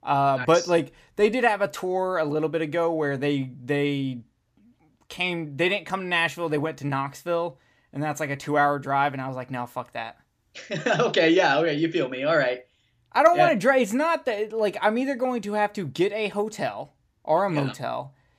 uh, nice. but like they did have a tour a little bit ago where they they came they didn't come to nashville they went to knoxville and that's like a two hour drive and i was like no fuck that okay yeah okay you feel me all right i don't yeah. want to drive it's not that like i'm either going to have to get a hotel or a motel yeah.